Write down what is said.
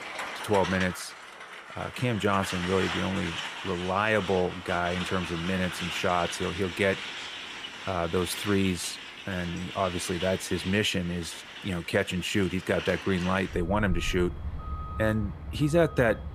to 12 minutes uh, Cam Johnson, really the only reliable guy in terms of minutes and shots. He'll he'll get uh, those threes, and obviously that's his mission is you know catch and shoot. He's got that green light; they want him to shoot, and he's at that